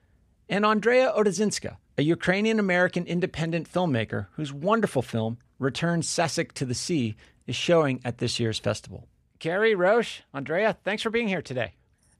And Andrea Odazinska, a Ukrainian American independent filmmaker whose wonderful film, Return Sesek to the Sea, is showing at this year's festival. Carrie Roche, Andrea, thanks for being here today.